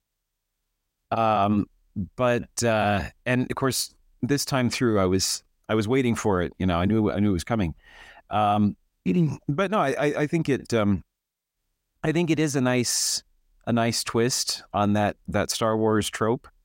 Um, but uh, and of course this time through I was, I was waiting for it, you know, I knew I knew it was coming. Um, but no, I, I think it um, I think it is a nice a nice twist on that, that Star Wars trope.